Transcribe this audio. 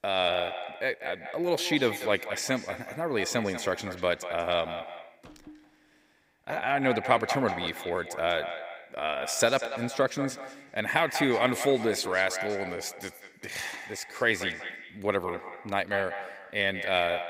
a, a little sheet of like assembly—not really assembly instructions, but um, I-, I don't know the proper term would be for it. Uh, uh, setup instructions and how to unfold this rascal and this this, this crazy whatever nightmare and